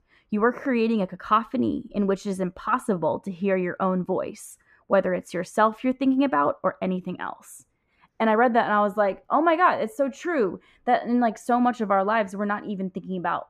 You are creating a cacophony in which it is impossible to hear your own voice, whether it's yourself you're thinking about or anything else and i read that and i was like oh my god it's so true that in like so much of our lives we're not even thinking about